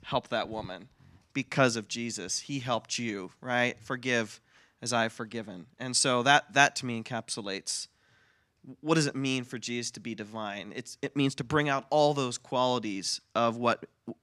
help that woman because of Jesus, He helped you, right? Forgive as I have forgiven. And so that, that to me encapsulates what does it mean for Jesus to be divine? It's, it means to bring out all those qualities of what